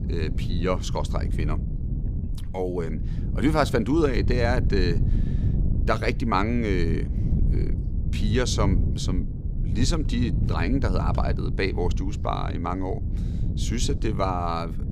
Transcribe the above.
piger-kvinder. Og, øh, og det vi faktisk fandt ud af, det er, at øh, der er rigtig mange øh, øh, piger, som, som ligesom de drenge, der havde arbejdet bag vores juicebar i mange år, synes, at det var